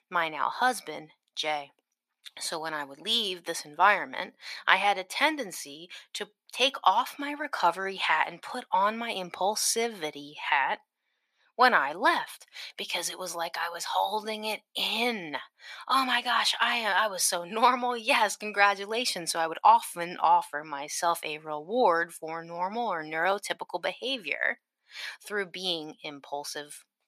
my now husband, Jay. So when I would leave this environment, I had a tendency to take off my recovery hat and put on my impulsivity hat when i left because it was like i was holding it in oh my gosh i i was so normal yes congratulations so i would often offer myself a reward for normal or neurotypical behavior through being impulsive